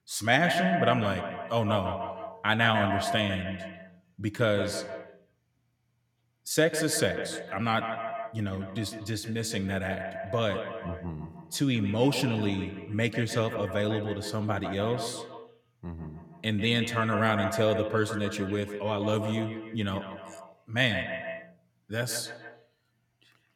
smashing but I'm like oh no I now understand because Sex is sex. I'm not, you know, just dis- dismissing that act, but mm-hmm. to emotionally make yourself available to somebody else, mm-hmm. and then turn around and tell the person that you're with, "Oh, I love you," you know, man, that's